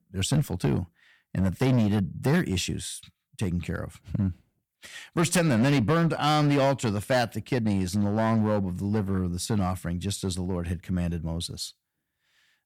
they're sinful too and that they needed their issues taken care of hmm. verse ten then then he burned on the altar the fat the kidneys and the long robe of the liver of the sin offering just as the Lord had commanded Moses